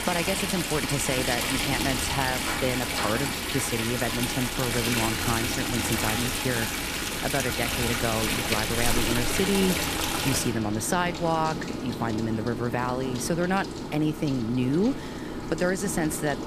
But I guess it's important to say that encampments have been a part of the city of Edmonton for a really long time, certainly since I moved here about a decade ago. You drive around the inner city, you see them on the sidewalk, you find them in the river valley. So they're not anything new, but there is a sense that